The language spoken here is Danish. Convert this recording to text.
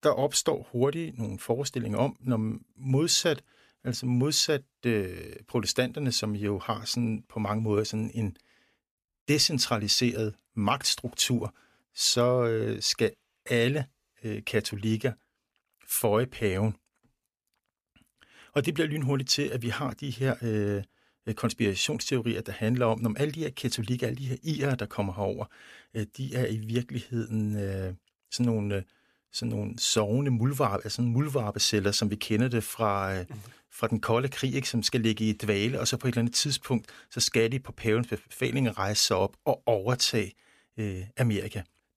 der opstår hurtigt nogle forestillinger om, når modsat altså modsat, øh, protestanterne, som jo har sådan, på mange måder sådan en decentraliseret magtstruktur, så øh, skal alle øh, katolikker føje paven. Og det bliver lynhurtigt til, at vi har de her øh, konspirationsteorier, der handler om, at når alle de her katolikker, alle de her irer, der kommer herover, øh, de er i virkeligheden øh, sådan nogle øh, sådan nogle sovende mulvarpe, altså mulvarpeceller, som vi kender det fra, fra den kolde krig, ikke, som skal ligge i et dvale, og så på et eller andet tidspunkt, så skal de på pavens befaling rejse sig op og overtage øh, Amerika.